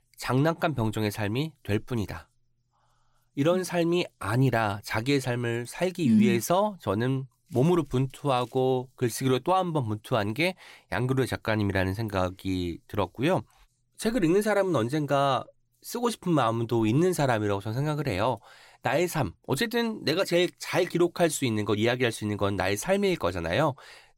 장난감 병정의 삶이 될 뿐이다. 이런 삶이 아니라 자기의 삶을 살기 위해서 저는 몸으로 분투하고 글쓰기로 또한번 분투한 게 양그루의 작가님이라는 생각이 들었고요. 책을 읽는 사람은 언젠가 쓰고 싶은 마음도 있는 사람이라고 저는 생각을 해요. 나의 삶. 어쨌든 내가 제일 잘 기록할 수 있는 거 이야기할 수 있는 건 나의 삶일 거잖아요.